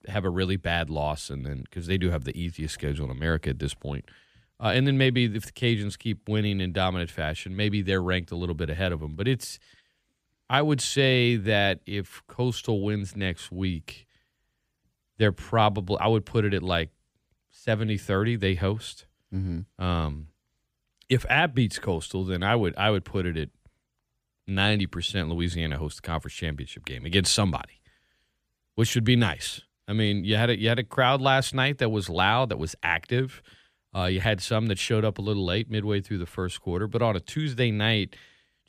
have a really bad loss and then because they do have the easiest schedule in america at this point uh, and then maybe if the cajuns keep winning in dominant fashion maybe they're ranked a little bit ahead of them but it's i would say that if coastal wins next week they're probably i would put it at like 70 30 they host mm-hmm. um if app beats coastal then i would i would put it at Ninety percent Louisiana hosts the conference championship game against somebody, which would be nice. I mean, you had a, you had a crowd last night that was loud, that was active. Uh, you had some that showed up a little late, midway through the first quarter. But on a Tuesday night,